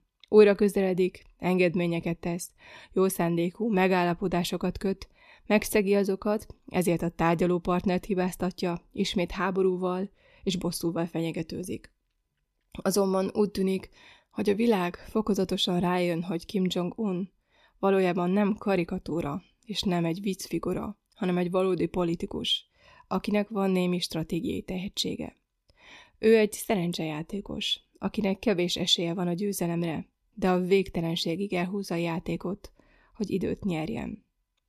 Újra közeledik, engedményeket tesz, jó szándékú, megállapodásokat köt, megszegi azokat, ezért a tárgyalópartnert hibáztatja, ismét háborúval és bosszúval fenyegetőzik. Azonban úgy tűnik, hogy a világ fokozatosan rájön, hogy Kim Jong-un valójában nem karikatúra és nem egy viccfigura, hanem egy valódi politikus, akinek van némi stratégiai tehetsége. Ő egy szerencsejátékos, akinek kevés esélye van a győzelemre, de a végtelenségig elhúzza a játékot, hogy időt nyerjen.